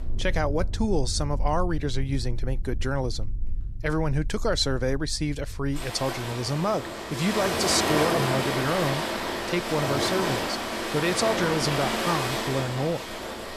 Check out what tools some of our readers are using to make good journalism. Everyone who took our survey received a free It's All Journalism mug. If you'd like to score a mug of your own, take one of our surveys. Go to It'sAllJournalism.com to learn more.